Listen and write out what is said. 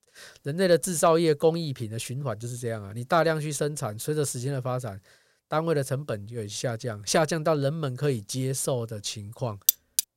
人类的制造业工艺品的循环就是这样啊，你大量去生产，随着时间的发展。单位的成本就会下降，下降到人们可以接受的情况